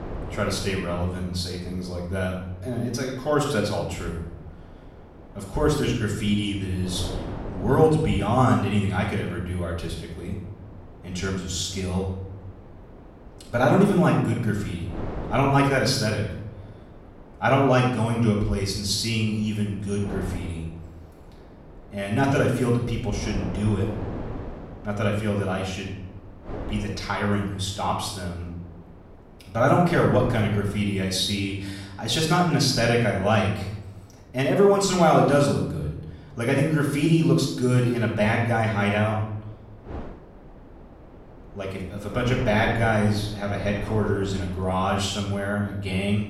Try to stay relevant and say things like that. And it's like, of course, that's all true. Of course, there's graffiti that is worlds beyond anything I could ever do artistically in terms of skill. But I don't even like good graffiti. I don't like that aesthetic. I don't like going to a place and seeing even good graffiti. And not that I feel that people shouldn't do it, not that I feel that I should be the tyrant who stops them. But I don't care what kind of graffiti I see. It's just not an aesthetic I like. And every once in a while it does look good. Like I think graffiti looks good in a bad guy hideout. Like if if a bunch of bad guys have a headquarters in a garage somewhere, a gang,